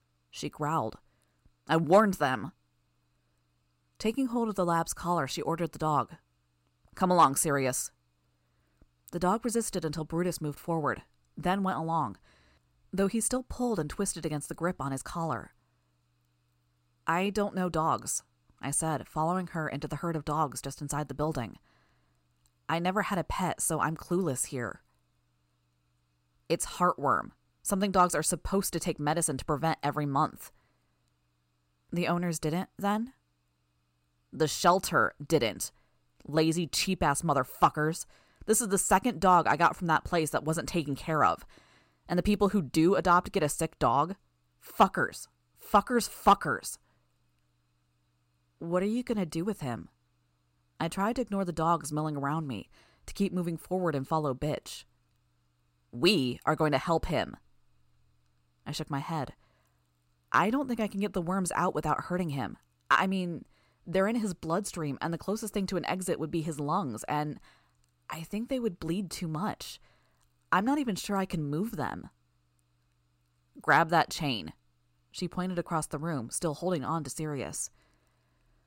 She growled. I warned them. Taking hold of the lab's collar, she ordered the dog. Come along, Sirius. The dog resisted until Brutus moved forward, then went along. Though he still pulled and twisted against the grip on his collar. I don't know dogs, I said, following her into the herd of dogs just inside the building. I never had a pet, so I'm clueless here. It's heartworm, something dogs are supposed to take medicine to prevent every month. The owners didn't, then? The shelter didn't. Lazy, cheap ass motherfuckers. This is the second dog I got from that place that wasn't taken care of. And the people who do adopt get a sick dog? Fuckers. Fuckers, fuckers. What are you gonna do with him? I tried to ignore the dogs milling around me, to keep moving forward and follow, bitch. We are going to help him. I shook my head. I don't think I can get the worms out without hurting him. I mean, they're in his bloodstream, and the closest thing to an exit would be his lungs, and I think they would bleed too much. I'm not even sure I can move them. Grab that chain. She pointed across the room, still holding on to Sirius.